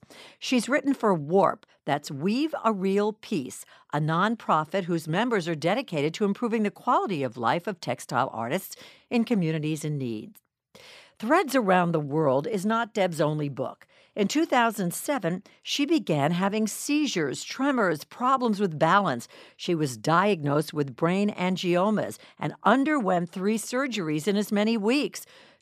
She's written for Warp, that's Weave a Real Piece, a nonprofit whose members are dedicated to improving the quality of life of textile artists in communities in need. Threads Around the World is not Deb's only book. In 2007, she began having seizures, tremors, problems with balance. She was diagnosed with brain angiomas and underwent three surgeries in as many weeks.